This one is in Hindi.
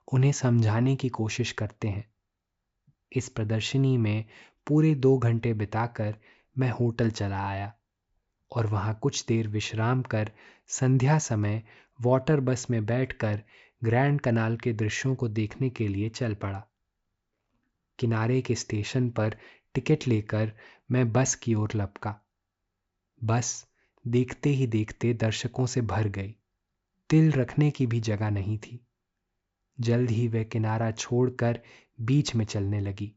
उन्हें समझाने की कोशिश करते हैं इस प्रदर्शनी में पूरे दो घंटे बिताकर मैं होटल चला आया और वहाँ कुछ देर विश्राम कर संध्या समय वाटर बस में बैठ ग्रैंड कनाल के दृश्यों को देखने के लिए चल पड़ा किनारे के स्टेशन पर टिकट लेकर मैं बस की ओर लपका बस देखते ही देखते दर्शकों से भर गई तिल रखने की भी जगह नहीं थी जल्द ही वह किनारा छोड़कर बीच में चलने लगी